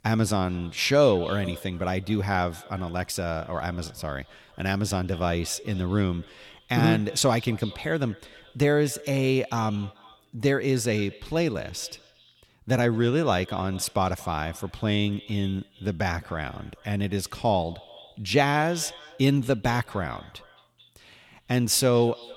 Amazon Show or anything, but I do have an Alexa or Amazon, sorry, an Amazon device in the room, and mm-hmm. so I can compare them. There is a, um, there is a playlist. That I really like on Spotify for playing in the background. And it is called Jazz in the Background. And so